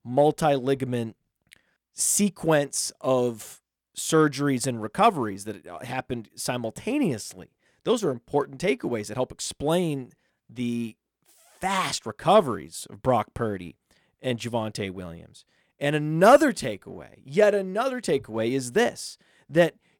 multi-ligament sequence of surgeries and recoveries that happened simultaneously. Those are important takeaways that help explain the fast recoveries of Brock Purdy and Javante Williams, and another takeaway, yet another takeaway, is this: that